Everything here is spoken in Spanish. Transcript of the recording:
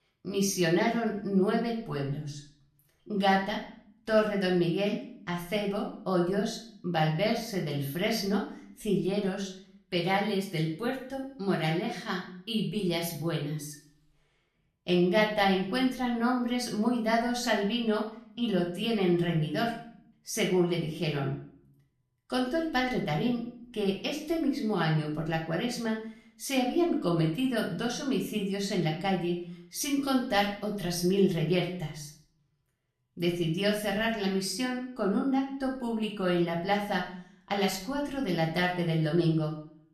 misionaron nueve pueblos. Gata, Torre don Miguel, Acebo, Hoyos, Valverse del Fresno, Cilleros, Perales del Puerto, Moraleja y Villas Buenas. En Gata encuentran hombres muy dados al vino y lo tienen reñidor, según le dijeron. Contó el padre Tarín que este mismo año por la cuaresma se habían cometido dos homicidios en la calle sin contar otras mil reyertas. Decidió cerrar la misión con un acto público en la plaza a las cuatro de la tarde del domingo,